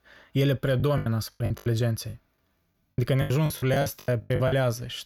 ele predomină asupra inteligenței. Adică neajunsurile astea prevalează și